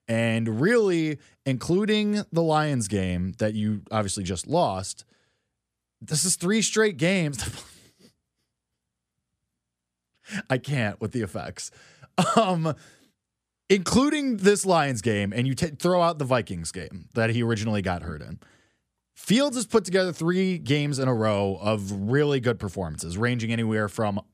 and really including the lions game that you obviously just lost this is three straight games I can't with the effects. Um, including this Lions game, and you t- throw out the Vikings game that he originally got hurt in. Fields has put together three games in a row of really good performances, ranging anywhere from